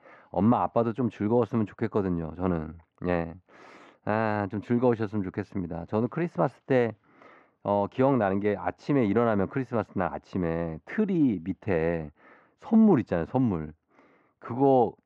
엄마, 아빠도 좀 즐거웠으면 좋겠거든요. 저는. 예. 아, 좀 즐거우셨으면 좋겠습니다. 저는 크리스마스 때 어, 기억나는 게 아침에 일어나면 크리스마스 날 아침에 트리 밑에 선물 있잖아요. 선물. 그거